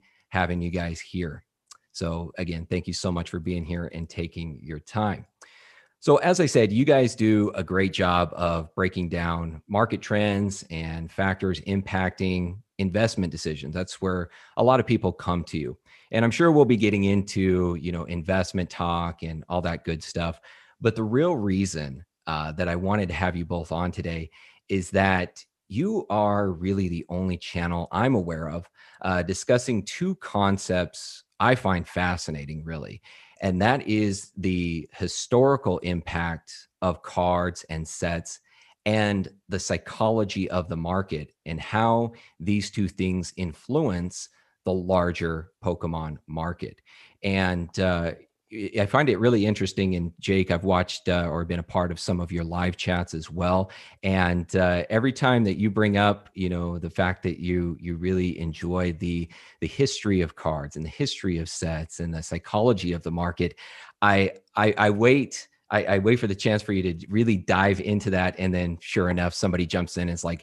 having you guys here so again thank you so much for being here and taking your time so as i said you guys do a great job of breaking down market trends and factors impacting investment decisions that's where a lot of people come to you and i'm sure we'll be getting into you know investment talk and all that good stuff but the real reason uh, that i wanted to have you both on today is that you are really the only channel i'm aware of uh, discussing two concepts I find fascinating really and that is the historical impact of cards and sets and the psychology of the market and how these two things influence the larger Pokemon market and uh I find it really interesting, and Jake, I've watched uh, or been a part of some of your live chats as well. And uh, every time that you bring up, you know, the fact that you you really enjoy the the history of cards and the history of sets and the psychology of the market, I I, I wait I, I wait for the chance for you to really dive into that. And then, sure enough, somebody jumps in and it's